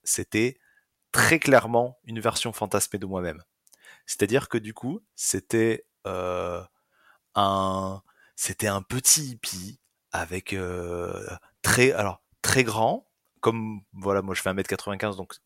c'était très clairement une version fantasmée de moi-même. C'est-à-dire que du coup, c'était, euh, un, c'était un, petit hippie avec euh, très, alors très grand comme voilà moi je fais 1m95 donc